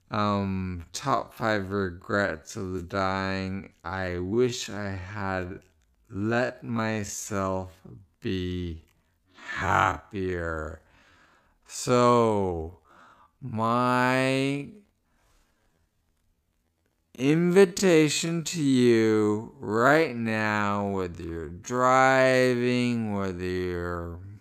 Um, top five regrets of the dying. I wish I had let myself be happier. So, my invitation to you right now, whether you're driving, whether you're